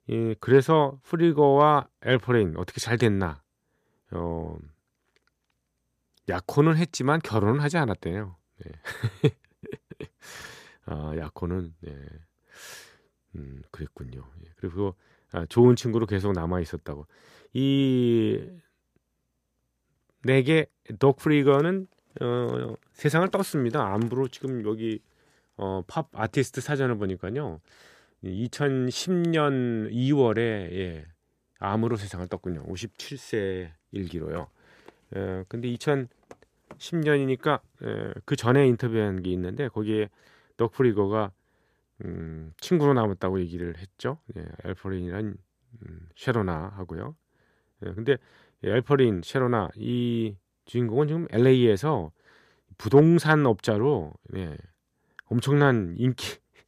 예, 그래서 프리거와 엘프레인 어떻게 잘 됐나 어, 약혼은 했지만 결혼은 하지 않았대요 네. 아, 약혼은 네. 예. 음, 그랬군요. 그리고 아, 좋은 친구로 계속 남아 있었다고. 이 네게 독프리거는 어, 세상을 떴습니다 암으로 지금 여기 어, 팝 아티스트 사전을 보니까요. 2010년 2월에 예. 암으로 세상을 떴군요. 57세 일기로요. 어, 근데 2010년이니까 어, 그 전에 인터뷰한 게 있는데 거기에 덕프리거가 음, 친구로 남았다고 얘기를 했죠. 알퍼린이란 예, 셰로나하고요. 음, 예, 근데 알퍼린 셰로나 이 주인공은 지금 LA에서 부동산업자로 예, 엄청난 인기,